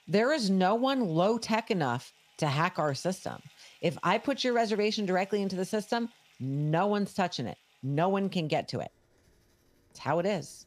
There is no one low tech enough to hack our system. If I put your reservation directly into the system, no one's touching it. No one can get to it. It's how it is.